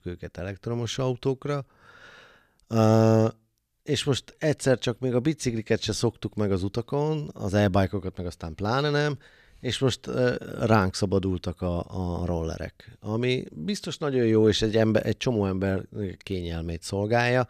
őket elektromos autókra. És most egyszer csak még a bicikliket se szoktuk meg az utakon, az e meg aztán pláne nem, és most ránk szabadultak a, a rollerek, ami biztos nagyon jó, és egy, ember, egy csomó ember kényelmét szolgálja.